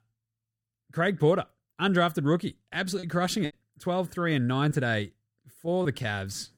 Craig Porter, undrafted rookie, absolutely crushing it. 12, three and nine today for the Cavs.